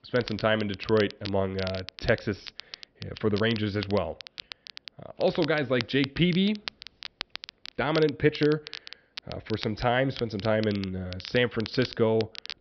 Spent some time in Detroit, among uh, Texas yeah, for the Rangers as well. Uh, also, guys like Jake Peavy, dominant pitcher uh, for some time. Spent some time in uh, San Francisco,